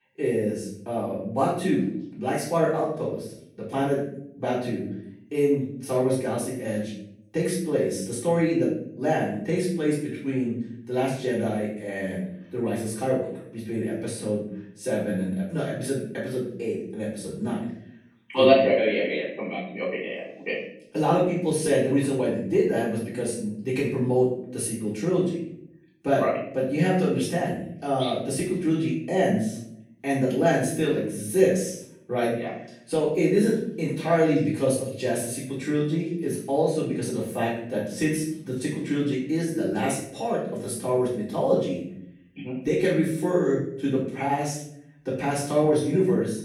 is uh, Batu, Black Spire Outpost, the planet Batu in Star Wars Galaxy Edge takes place. The story in the land takes place between The Last Jedi and The Rise of Skywalker, between Episode 7 and – no, episode, episode 8 and Episode 9. Oh, um, that's right. Oh, yeah, yeah, yeah. It's coming back to me. Okay, yeah, yeah. Okay. A lot of people said the reason why they did that was because they can promote the sequel trilogy. But right. but you have to understand uh, the sequel trilogy ends and that land still exists, right? Yeah. So it isn't entirely because of just the sequel trilogy. It's also because of the fact that since the sequel trilogy is the last part of the Star Wars mythology, mm-hmm. they can refer to the past, the past Star Wars universe,